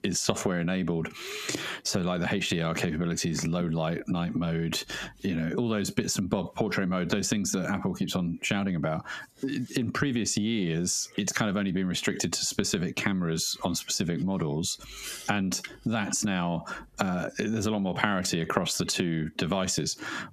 is software enabled. So, like the HDR capabilities, low light, night mode, you know, all those bits and bob, portrait mode, those things that Apple keeps on shouting about. In previous years, it's kind of only been restricted to specific cameras on specific models. And that's now, uh, there's a lot more parity across the two devices.